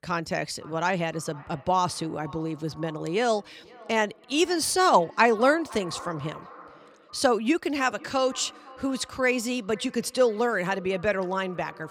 context what i had is a, a boss who i believe was mentally ill and even so i learned things from him so you can have a coach who's crazy but you can still learn how to be a better linebacker